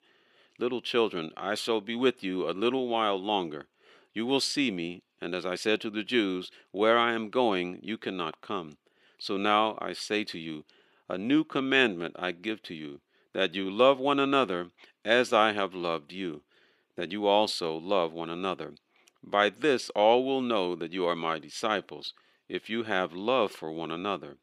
Little children, I shall be with you a little while longer. You will see me, and as I said to the Jews, Where I am going you cannot come. So now I say to you, a new commandment I give to you, that you love one another as I have loved you, that you also love one another. By this all will know that you are my disciples, if you have love for one another.